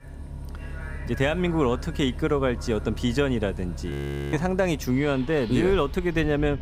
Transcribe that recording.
이제 대한민국을 어떻게 이끌어갈지 어떤 비전이라든지 게 상당히 중요한데 늘 어떻게 되냐면